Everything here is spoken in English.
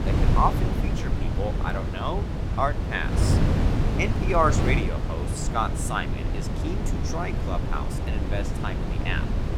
that can often feature people I don't know, hard pass. NPR's radio host Scott Simon is keen to try Clubhouse and invest time in the app,